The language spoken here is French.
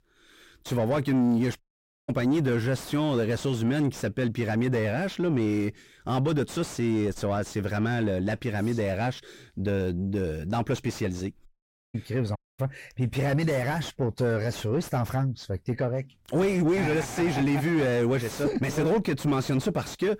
tu vas voir qu'il y a, une, je compagnie de gestion de ressources humaines qui s'appelle pyramide RH, là, mais... En bas de tout ça, c'est, tu vois, c'est vraiment le, la pyramide RH de, de, d'emploi spécialisé. écrit, vous en mettez le fun. Puis pyramide RH, pour te rassurer, c'est en France. Fait que tu es correct. Oui, oui, je, le sais, je l'ai vu. Euh, oui, j'ai ça. Mais c'est drôle que tu mentionnes ça parce que